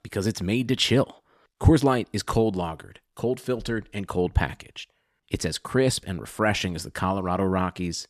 because it's made to chill. Coors Light is cold lagered, cold filtered, and cold packaged. It's as crisp and refreshing as the Colorado Rockies.